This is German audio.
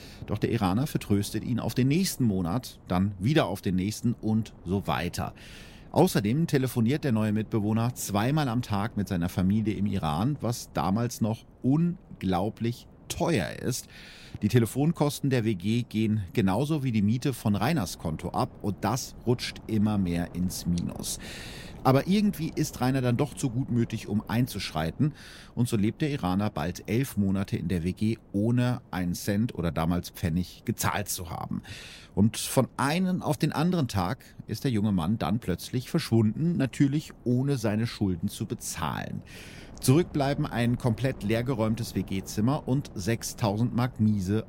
doch der Iraner vertröstet ihn auf den nächsten Monat, dann wieder auf den nächsten und so weiter. Außerdem telefoniert der neue Mitbewohner zweimal am Tag mit seiner Familie im Iran, was damals noch unglaublich teuer ist. Die Telefonkosten der WG gehen genauso wie die Miete von Rainers Konto ab und das rutscht immer mehr ins Minus. Aber irgendwie ist Rainer dann doch zu gutmütig, um einzuschreiten und so lebt der Iraner bald elf Monate in der WG ohne einen Cent oder damals Pfennig gezahlt zu haben. Und von einem auf den anderen Tag ist der junge Mann dann plötzlich verschwunden, natürlich ohne seine Schulden zu bezahlen. Zurückbleiben ein komplett leergeräumtes WG-Zimmer und 6000 Mark Miese